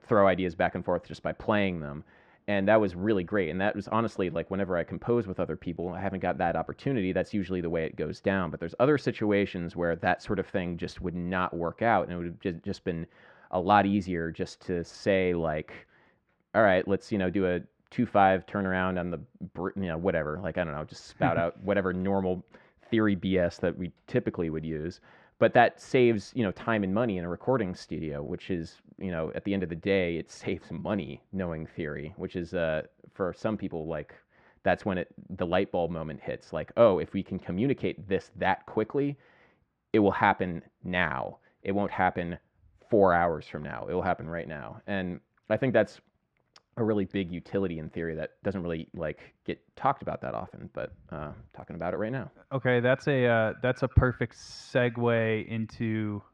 throw ideas back and forth just by playing them and that was really great and that was honestly like whenever i compose with other people i haven't got that opportunity that's usually the way it goes down but there's other situations where that sort of thing just would not work out and it would have just been a lot easier just to say like all right let's you know do a two five turnaround on the you know whatever like i don't know just spout out whatever normal theory bs that we typically would use but that saves, you know, time and money in a recording studio, which is, you know, at the end of the day it saves money knowing theory, which is uh for some people like that's when it the light bulb moment hits like oh, if we can communicate this that quickly, it will happen now. It won't happen 4 hours from now. It will happen right now. And I think that's a really big utility in theory that doesn't really like get talked about that often, but uh, talking about it right now. Okay, that's a uh, that's a perfect segue into